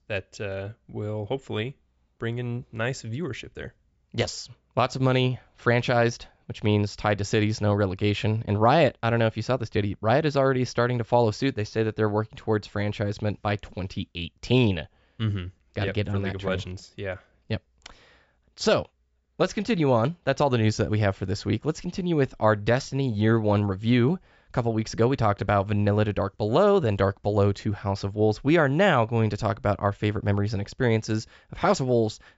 that uh, will hopefully bring in nice viewership there. Yes. Lots of money, franchised. Which means tied to cities, no relegation. And Riot, I don't know if you saw this, Diddy, Riot is already starting to follow suit. They say that they're working towards franchisement by twenty eighteen. Mm-hmm. Got to yep. get From on the Legends. Yeah. Yep. So, let's continue on. That's all the news that we have for this week. Let's continue with our Destiny Year One review. A couple weeks ago, we talked about Vanilla to Dark Below, then Dark Below to House of Wolves. We are now going to talk about our favorite memories and experiences of House of Wolves